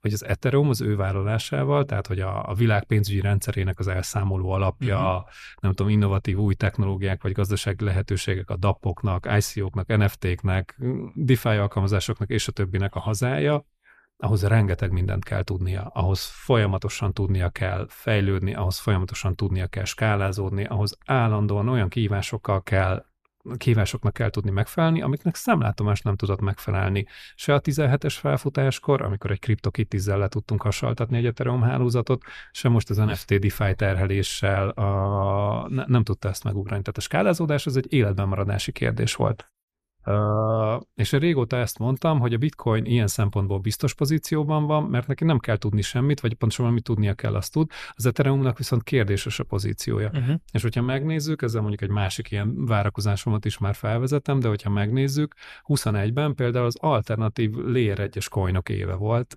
hogy az Ethereum az ő vállalásával, tehát hogy a világ pénzügyi rendszerének az elszámoló alapja, uh-huh. nem tudom, innovatív új technológiák vagy gazdasági lehetőségek a Dappoknak, ICO-knak, NFT-knek, DeFi alkalmazásoknak és a többinek a hazája, ahhoz rengeteg mindent kell tudnia, ahhoz folyamatosan tudnia kell fejlődni, ahhoz folyamatosan tudnia kell skálázódni, ahhoz állandóan olyan kihívásokkal kell kívásoknak kell tudni megfelelni, amiknek szemlátomás nem tudott megfelelni. Se a 17-es felfutáskor, amikor egy kriptokitizzel le tudtunk hasaltatni egy hálózatot, se most az NFT DeFi terheléssel a... nem tudta ezt megugrani. Tehát a skálázódás az egy életben maradási kérdés volt. Uh, és régóta ezt mondtam, hogy a bitcoin ilyen szempontból biztos pozícióban van, mert neki nem kell tudni semmit, vagy pontosan amit tudnia kell, azt tud. Az Ethereumnak viszont kérdéses a pozíciója. Uh-huh. És hogyha megnézzük, ezzel mondjuk egy másik ilyen várakozásomat is már felvezetem, de hogyha megnézzük, 21-ben például az alternatív layer egyes coinok éve volt,